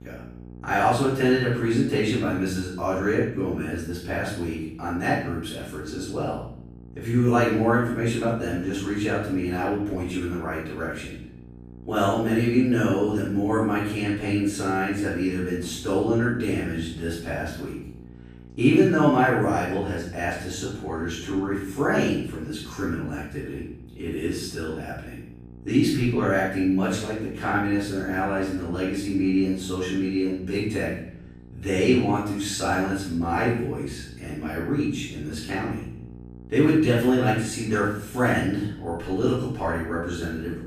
I also attended a presentation by Mrs. Audrea Gomez this past week on that group's efforts as well. If you would like more information about them, just reach out to me and I will point you in the right direction. Well, many of you know that more of my campaign signs have either been stolen or damaged this past week. Even though my rival has asked his supporters to refrain from this criminal activity, it is still happening. These people are acting much like the communists and their allies in the legacy media and social media and big tech. They want to silence my voice and my reach in this county. They would definitely like to see their friend or political party representative